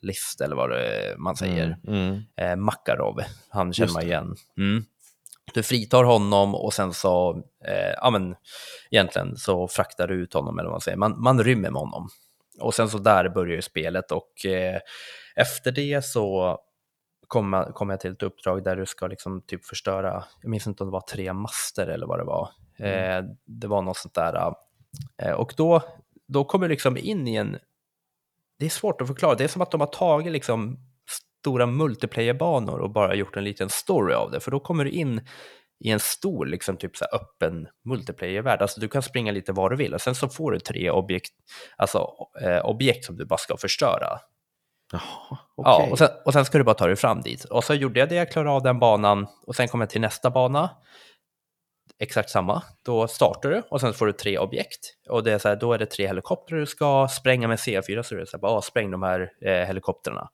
eller vad det är, man säger. Mm. Mm. Eh, Makarov, han känner Just man igen. Mm. Du fritar honom och sen så, eh, ja men egentligen så fraktar du ut honom eller vad säger. man säger, man rymmer med honom. Och sen så där börjar ju spelet och eh, efter det så kommer jag till ett uppdrag där du ska liksom typ förstöra, jag minns inte om det var tre master eller vad det var, mm. eh, det var något sånt där. Eh, och då, då kommer du liksom in i en, det är svårt att förklara, det är som att de har tagit liksom stora multiplayerbanor och bara gjort en liten story av det, för då kommer du in i en stor, liksom, typ så här öppen multiplayervärld, alltså du kan springa lite var du vill och sen så får du tre objekt, alltså, eh, objekt som du bara ska förstöra. Oh, okay. ja, och, sen, och sen ska du bara ta dig fram dit. Och så gjorde jag det, klarade av den banan och sen kom jag till nästa bana. Exakt samma. Då startar du och sen får du tre objekt. Och det är så här, då är det tre helikoptrar du ska spränga med C4. Så du så här, bara å, spräng de här eh, helikoptrarna.